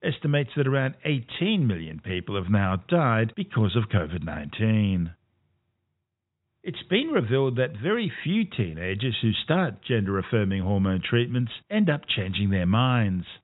estimates that around 18 million people have now died because of COVID-19. It's been revealed that very few teenagers who start gender affirming hormone treatments end up changing their minds.